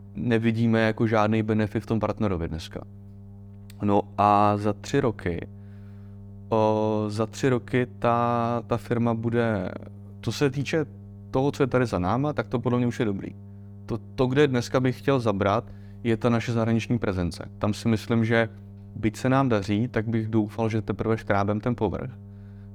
nevidíme jako žádný benefit v tom partnerovi dneska. No a za tři roky, o, za tři roky ta, ta firma bude, to se týče toho, co je tady za náma, tak to podle mě už je dobrý. To, to kde dneska bych chtěl zabrat, je ta naše zahraniční prezence. Tam si myslím, že Byť se nám daří, tak bych doufal, že teprve škrademe ten povrch.